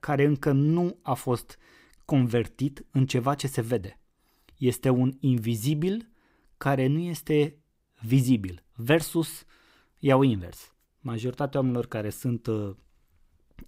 care încă nu a fost convertit în ceva ce se vede. Este un invizibil care nu este vizibil, versus iau invers. Majoritatea oamenilor care sunt